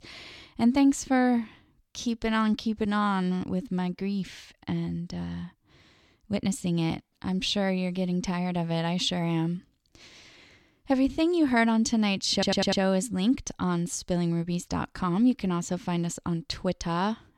And thanks for keeping on, keeping on with my grief and uh, witnessing it. I'm sure you're getting tired of it. I sure am. Everything you heard on tonight's show is linked on spillingrubies.com. You can also find us on Twitter